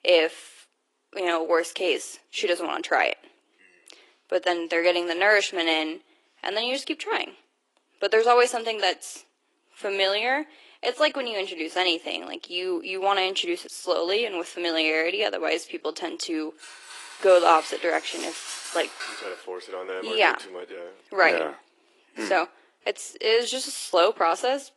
If you know, worst case, she doesn't want to try it, but then they're getting the nourishment in, and then you just keep trying. But there's always something that's. Familiar. It's like when you introduce anything, like you you want to introduce it slowly and with familiarity. Otherwise, people tend to go the opposite direction. If like you try to force it on them, yeah, too much, yeah, right. Hmm. So it's it's just a slow process.